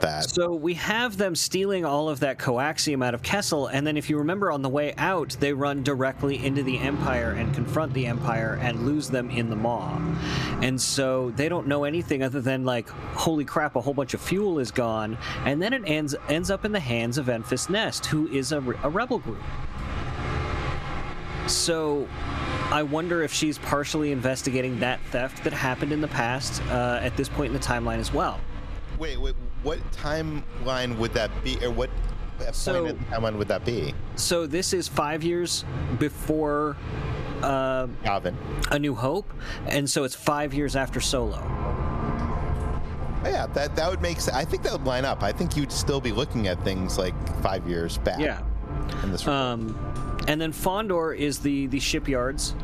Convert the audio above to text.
that. So we have them stealing all of that coaxium out of Kessel. And then if you remember on the way out, they run directly into the Empire and confront the Empire and lose them in the Maw. And so they don't know anything other than like, holy crap, a whole bunch of fuel is gone. And then it ends, ends up in the hands of Enfys Nest, who is a, a rebel group. So I wonder if she's partially investigating that theft that happened in the past uh, at this point in the timeline as well. Wait, wait, what timeline would that be? Or what point of so, the timeline would that be? So, this is five years before uh, A New Hope. And so, it's five years after Solo. Yeah, that that would make sense. I think that would line up. I think you'd still be looking at things like five years back. Yeah. In this report. Um, and then Fondor is the the shipyards.